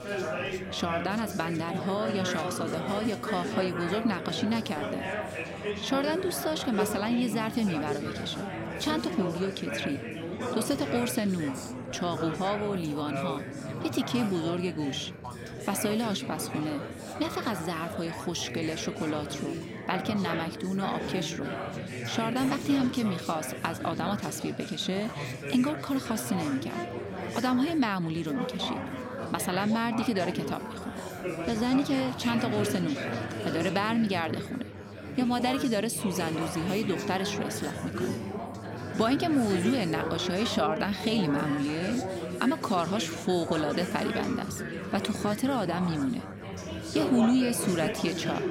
شاردن از بندرها یا ها یا کاخهای بزرگ نقاشی نکرده شاردن دوست داشت که مثلا یه ظرف میوه رو بکشه چند تا قوری و کتری دو قرص نون چاقوها و لیوانها یه تیکه بزرگ گوش وسایل آشپزخونه نه فقط ظرفهای خشکله شکلات رو بلکه نمکدون و آبکش رو شاردن وقتی هم که میخواست از آدما تصویر بکشه انگار کار خاصی نمیکرد آدمهای معمولی رو میکشید مثلا مردی که داره کتاب میخونه یا زنی که چندتا قرص نون خریده و داره برمیگرده خونه یا مادری که داره سوزندوزی های دخترش رو اصلاح میکنه. با اینکه موضوع نقاشی های شاردن خیلی معمولیه اما کارهاش فوق العاده فریبنده است و تو خاطر آدم میمونه. یه حلوی صورتی چاق،